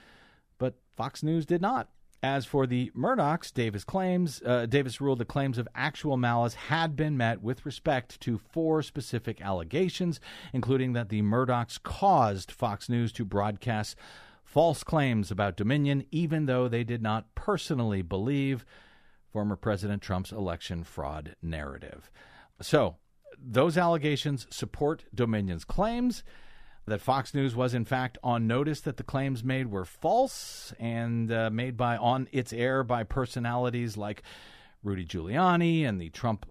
but Fox News did not as for the Murdochs, Davis claims, uh, Davis ruled the claims of actual malice had been met with respect to four specific allegations, including that the Murdochs caused Fox News to broadcast false claims about Dominion, even though they did not personally believe former President Trump's election fraud narrative. So, those allegations support Dominion's claims that Fox News was in fact on notice that the claims made were false and uh, made by on its air by personalities like Rudy Giuliani and the Trump